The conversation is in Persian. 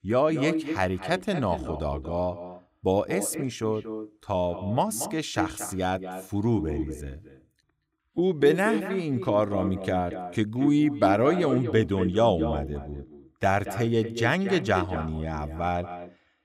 یا یک حرکت ناخداغا باعث می شد تا ماسک شخصیت فرو بریزه. او به نحوی این کار را می کرد که گویی برای اون به دنیا اومده بود. در طی جنگ جهانی اول